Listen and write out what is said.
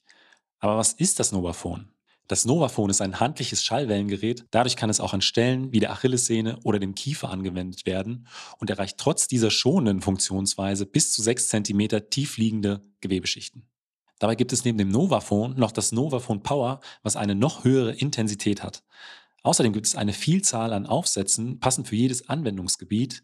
Aber was ist das Novaphone? Das Novaphone ist ein handliches Schallwellengerät, dadurch kann es auch an Stellen wie der Achillessehne oder dem Kiefer angewendet werden und erreicht trotz dieser schonenden Funktionsweise bis zu 6 cm tief liegende Gewebeschichten. Dabei gibt es neben dem Novaphone noch das Novaphone Power, was eine noch höhere Intensität hat. Außerdem gibt es eine Vielzahl an Aufsätzen, passend für jedes Anwendungsgebiet